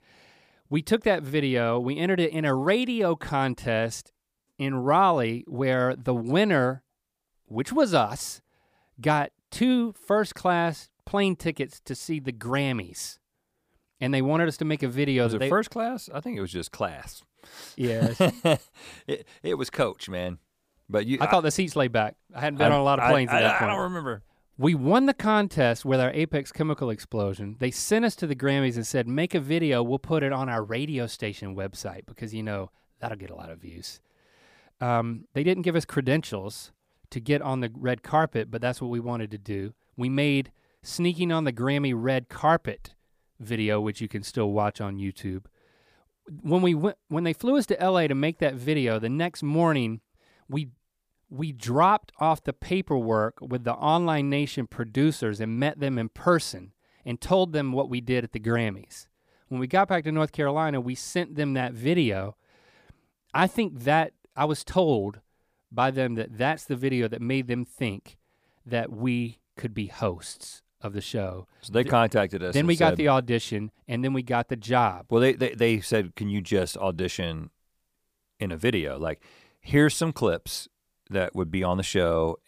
We took that video. We entered it in a radio contest in Raleigh, where the winner, which was us, got two first-class plane tickets to see the Grammys. And they wanted us to make a video. Was they, it first class? I think it was just class. Yeah, it, it was coach, man. But you, I, I thought the seats lay back. I hadn't I, been on a lot of planes. I, at I, that I, point I don't yet. remember. We won the contest with our Apex Chemical explosion. They sent us to the Grammys and said, "Make a video. We'll put it on our radio station website because you know that'll get a lot of views." Um, they didn't give us credentials to get on the red carpet, but that's what we wanted to do. We made sneaking on the Grammy red carpet video, which you can still watch on YouTube. When we went, when they flew us to LA to make that video, the next morning, we. We dropped off the paperwork with the Online Nation producers and met them in person and told them what we did at the Grammys. When we got back to North Carolina, we sent them that video. I think that I was told by them that that's the video that made them think that we could be hosts of the show. So they contacted us. Then and we said, got the audition and then we got the job. Well, they, they they said, "Can you just audition in a video? Like, here's some clips." That would be on the show,